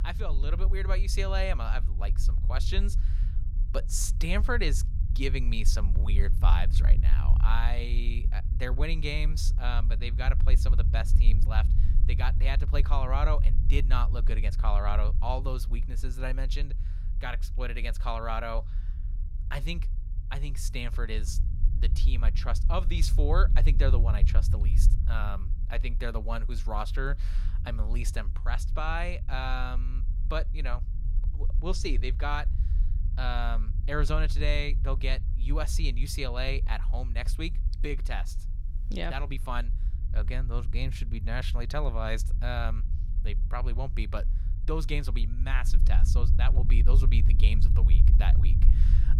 I feel a little bit weird about UCLA. I'm a, I've liked some questions, but Stanford is giving me some weird vibes right now. I they're winning games, um, but they've got to play some of the best teams left. They got they had to play Colorado and did not look good against Colorado. All those weaknesses that I mentioned got exploited against Colorado. I think i think stanford is the team i trust of these four i think they're the one i trust the least um, i think they're the one whose roster i'm the least impressed by um, but you know we'll see they've got um, arizona today they'll get usc and ucla at home next week big test yeah that'll be fun again those games should be nationally televised um, they probably won't be but those games will be massive tests. Those that will be, those will be the games of the week that week.